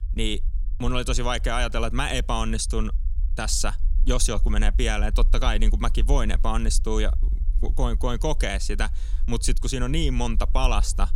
niin mun oli tosi vaikea ajatella, että mä epäonnistun tässä, jos joku menee pieleen. Totta kai niin kuin mäkin voin epäonnistua ja koin, ko- ko- ko- kokea sitä, mutta sitten kun siinä on niin monta palasta,